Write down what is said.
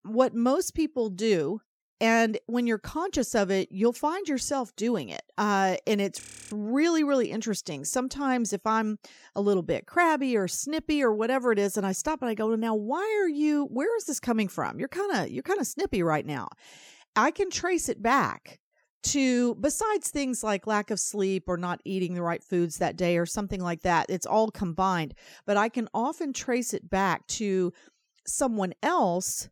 what most people do and when you're conscious of it you'll find yourself doing it uh, and it's really really interesting sometimes if i'm a little bit crabby or snippy or whatever it is and i stop and i go well, now why are you where is this coming from you're kind of you're kind of snippy right now i can trace it back to besides things like lack of sleep or not eating the right foods that day or something like that, it's all combined. But I can often trace it back to someone else